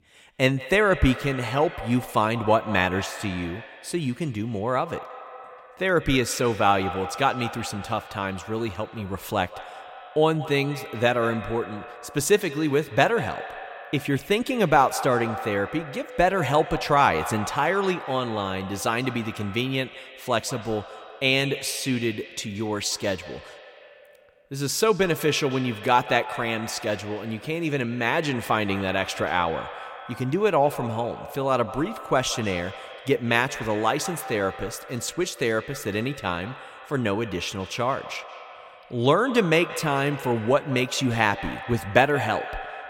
And therapy can help you find what matters to you so you can do more of it. Therapy is so valuable. It's gotten me through some tough times, really helped me reflect on things that are important, specifically with BetterHelp. If you're thinking about starting therapy, give BetterHelp a try. It's entirely online, designed to be the convenient, flexible, and suited to your schedule. This is so beneficial when you've got that crammed schedule and you can't even imagine finding that extra hour. You can do it all from home. Fill out a brief questionnaire, get matched with a licensed therapist, and switch therapists at any time for no additional charge. Learn to make time for what makes you happy with BetterHelp.